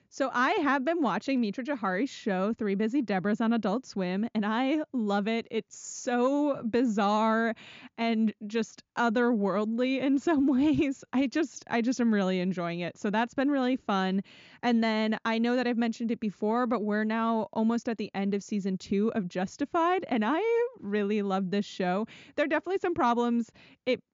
So I have been watching Mitra Jahari's show, Three Busy Debras, on Adult Swim, and I love it. It's so bizarre and just otherworldly in some ways. I just, I just am really enjoying it. So that's been really fun. And then I know that I've mentioned it before, but we're now almost at the end of season two of Justified, and I really love this show. There are definitely some problems. It